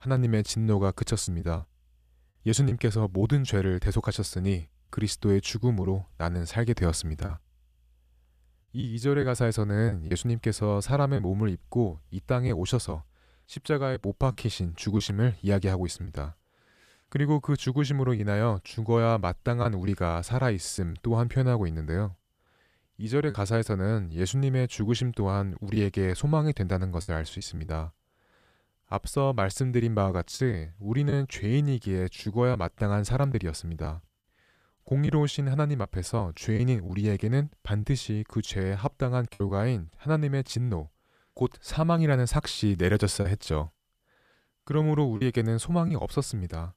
하나님의 진노가 그쳤습니다. 예수님께서 모든 죄를 대속하셨으니 그리스도의 죽음으로 나는 살게 되었습니다. 이 2절의 가사에서는 예수님께서 사람의 몸을 입고 이 땅에 오셔서 십자가에 못 박히신 죽으심을 이야기하고 있습니다. 그리고 그 죽으심으로 인하여 죽어야 마땅한 우리가 살아있음 또한 표현하고 있는데요. 이절의 가사에서는 예수님의 죽으심 또한 우리에게 소망이 된다는 것을 알수 있습니다. 앞서 말씀드린 바와 같이 우리는 죄인이기에 죽어야 마땅한 사람들이었습니다. 공의로우신 하나님 앞에서 죄인인 우리에게는 반드시 그 죄에 합당한 결과인 하나님의 진노, 곧 사망이라는 삭시 내려졌어야 했죠. 그러므로 우리에게는 소망이 없었습니다.